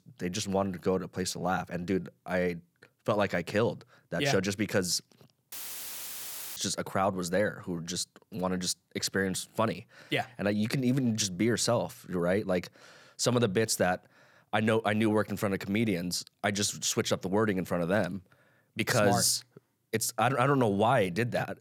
they just wanted to go to a place to laugh and dude i felt like i killed that yeah. show just because just, just a crowd was there who just wanted to just experience funny yeah and I, you can even just be yourself right like some of the bits that i know i knew worked in front of comedians i just switched up the wording in front of them because Smart. It's, I, don't, I don't know why i did that